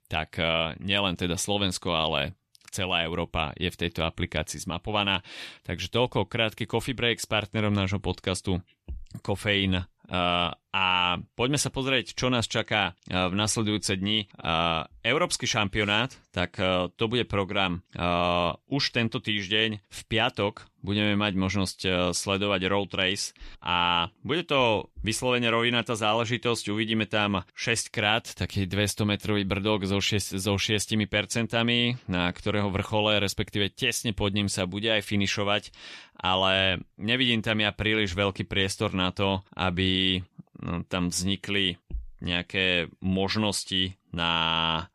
Tak uh, nielen teda Slovensko, ale. Celá Európa je v tejto aplikácii zmapovaná. Takže toľko. Krátky Coffee Break s partnerom nášho podcastu Koffein. Uh a poďme sa pozrieť, čo nás čaká v nasledujúce dni Európsky šampionát tak to bude program už tento týždeň v piatok budeme mať možnosť sledovať road race a bude to vyslovene rovina tá záležitosť uvidíme tam 6x, 200-metrový so 6 krát taký 200 metrový brdok so 6% na ktorého vrchole, respektíve tesne pod ním sa bude aj finišovať ale nevidím tam ja príliš veľký priestor na to, aby tam vznikli nejaké možnosti na